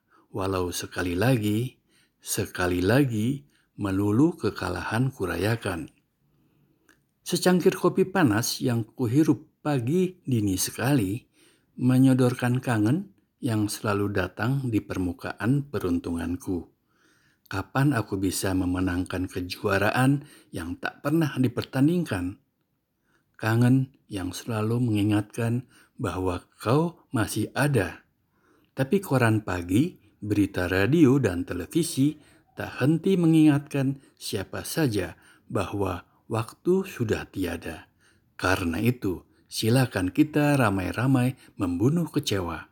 walau sekali lagi, sekali lagi, melulu kekalahan kurayakan secangkir kopi panas yang kuhirup pagi dini sekali menyodorkan kangen yang selalu datang di permukaan peruntunganku kapan aku bisa memenangkan kejuaraan yang tak pernah dipertandingkan kangen yang selalu mengingatkan bahwa kau masih ada tapi koran pagi berita radio dan televisi tak henti mengingatkan siapa saja bahwa waktu sudah tiada. Karena itu, silakan kita ramai-ramai membunuh kecewa.